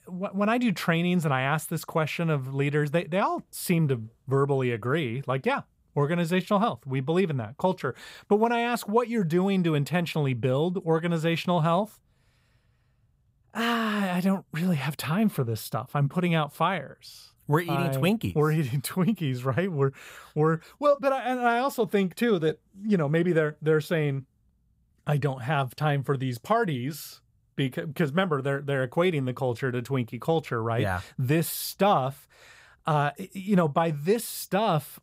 When I do trainings and I ask this question of leaders, they they all seem to verbally agree, like yeah, organizational health, we believe in that culture. But when I ask what you're doing to intentionally build organizational health, ah, I don't really have time for this stuff. I'm putting out fires. We're eating Twinkies. We're eating Twinkies, right? We're we're well, but and I also think too that you know maybe they're they're saying, I don't have time for these parties. Because remember they're they're equating the culture to Twinkie culture, right? Yeah. this stuff, uh, you know, by this stuff,